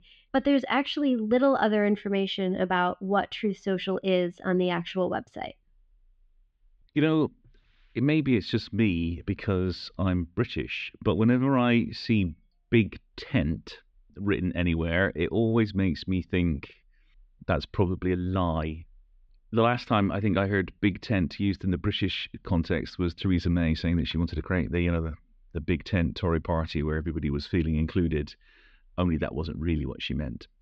But there's actually little other information about what Truth Social is on the actual website. You know, it maybe it's just me because I'm British. But whenever I see Big Tent written anywhere, it always makes me think that's probably a lie. The last time I think I heard "big tent" used in the British context was Theresa May saying that she wanted to create the you know the, the big tent Tory Party where everybody was feeling included. Only that wasn't really what she meant,